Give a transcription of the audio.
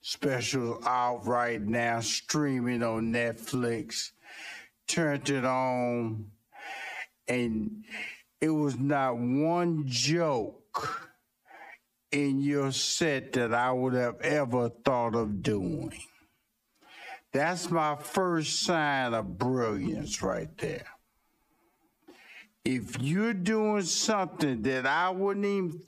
special out right now streaming on netflix turned it on and it was not one joke in your set that i would have ever thought of doing that's my first sign of brilliance right there if you're doing something that I wouldn't even